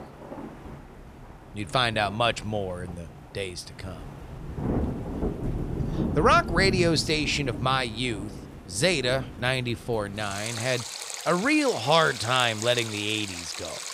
You'd find out much more in the days to come. The rock radio station of my youth, Zeta 949, had a real hard time letting the 80s go.